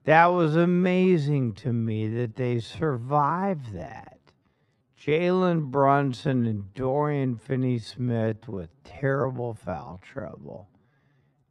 that was amazing to me that they survived that jalen brunson and dorian finney smith with terrible foul trouble